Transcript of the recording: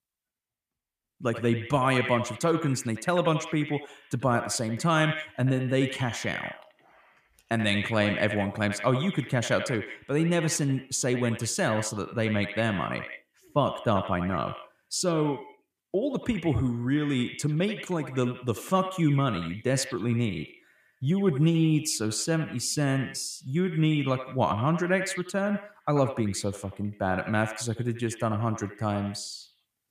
like they buy a bunch of tokens and they tell a bunch of people to buy at the same time and then they cash out and then claim everyone claims oh you could cash out too but they never sin- say when to sell so that they make their money fucked up i know so all the people who really to make like the the fuck you money you desperately need you would need so seventy cents. You would need like what one hundred x return? I love being so fucking bad at math because I could have just done hundred times,